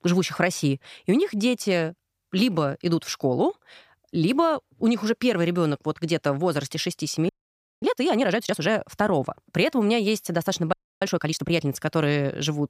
живущих в России, и у них дети либо идут в школу, либо у них уже первый ребенок вот где-то в возрасте 6-7 лет, и они рожают сейчас уже второго. При этом у меня есть достаточно большое количество приятельниц, которые